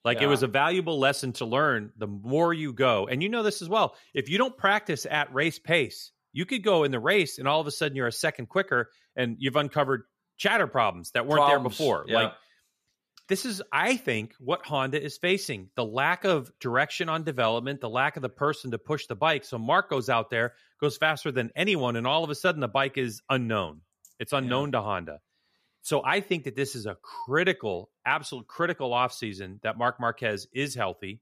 Like yeah. it was a valuable lesson to learn the more you go. And you know this as well if you don't practice at race pace, you could go in the race and all of a sudden you're a second quicker and you've uncovered chatter problems that weren't problems. there before. Yeah. Like this is, I think, what Honda is facing. The lack of direction on development, the lack of the person to push the bike. So Mark goes out there, goes faster than anyone, and all of a sudden the bike is unknown. It's unknown yeah. to Honda. So I think that this is a critical, absolute critical offseason that Mark Marquez is healthy.